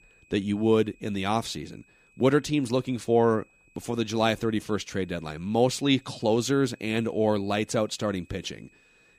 that you would in the offseason. What are teams looking for before the July 31st trade deadline? Mostly closers and or lights out starting pitching.